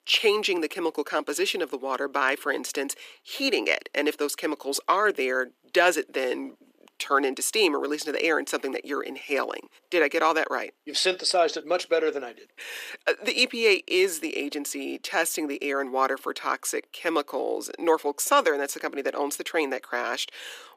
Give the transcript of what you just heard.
changing the chemical composition of the water by, for instance, heating it. And if those chemicals are there, does it then turn into steam or release into the air and something that you're inhaling. Did I get all that right? You've synthesized it much better than I did. The EPA is the agency testing the air and water for toxic chemicals. Norfolk Southern, that's the company that owns the train that crashed,